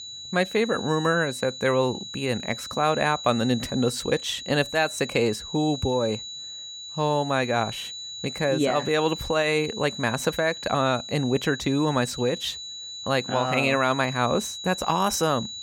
My favorite rumor is that there will be an XCloud app on the Nintendo Switch, and if that's the case, oh boy, oh my gosh! Because yeah. I'll be able to play like Mass Effect, uh, and Witcher Two on my Switch, like while oh. hanging around my house. That's awesome.